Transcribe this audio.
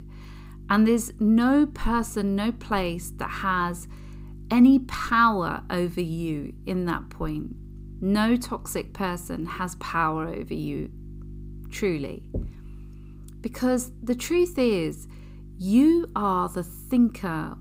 And there's no person, no place that has any power over you in that point. No toxic person has power over you, truly. Because the truth is, you are the thinker